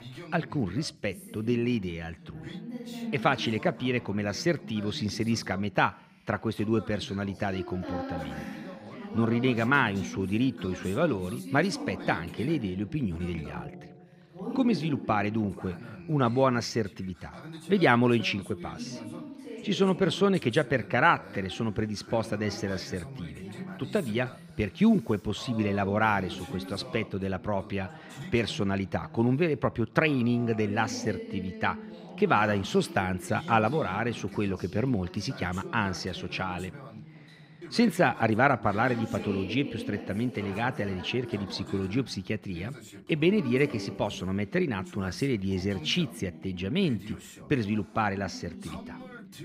alcun rispetto delle idee altrui. È facile capire come l'assertivo si inserisca a metà tra queste due personalità dei comportamenti. Non rinnega mai un suo diritto o i suoi valori, ma rispetta anche le idee e le opinioni degli altri. Come sviluppare dunque una buona assertività? Vediamolo in cinque passi. Ci sono persone che già per carattere sono predisposte ad essere assertive. Tuttavia, per chiunque è possibile lavorare su questo aspetto della propria personalità, con un vero e proprio training dell'assertività, che vada in sostanza a lavorare su quello che per molti si chiama ansia sociale. Senza arrivare a parlare di patologie più strettamente legate alle ricerche di psicologia o psichiatria, è bene dire che si possono mettere in atto una serie di esercizi e atteggiamenti per sviluppare l'assertività.